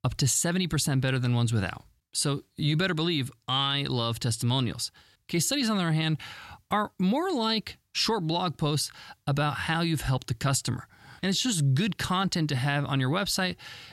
up to 70% better than ones without. So, you better believe I love testimonials. Case studies, on the other hand, are more like short blog posts about how you've helped the customer. And it's just good content to have on your website,